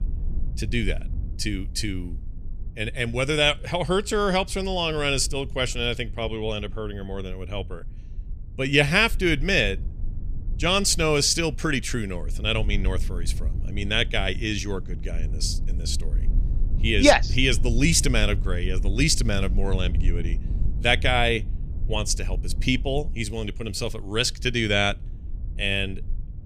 to do that to to, and and whether that hurts her or helps her in the long run is still a question. And I think probably will end up hurting her more than it would help her. But you have to admit, Jon Snow is still pretty true North. And I don't mean North where he's from. I mean that guy is your good guy in this in this story. He is yes. he has the least amount of gray. He has the least amount of moral ambiguity. That guy wants to help his people. He's willing to put himself at risk to do that. And